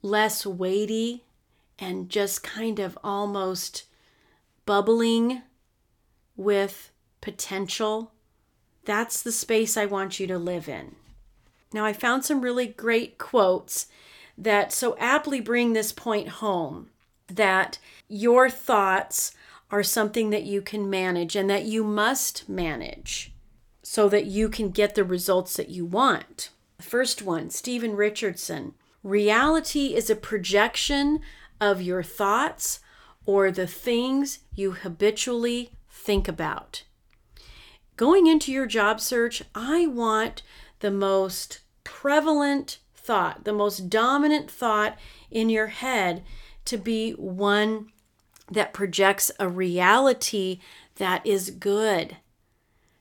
less weighty and just kind of almost bubbling with potential? That's the space I want you to live in. Now, I found some really great quotes that so aptly bring this point home that your thoughts. Are something that you can manage and that you must manage so that you can get the results that you want. The first one, Stephen Richardson. Reality is a projection of your thoughts or the things you habitually think about. Going into your job search, I want the most prevalent thought, the most dominant thought in your head to be one. That projects a reality that is good.